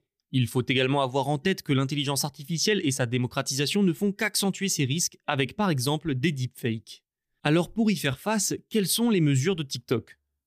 Il faut également avoir en tête que l'intelligence artificielle et sa démocratisation ne font qu'accentuer ces risques avec par exemple des deepfakes. Alors pour y faire face, quelles sont les mesures de TikTok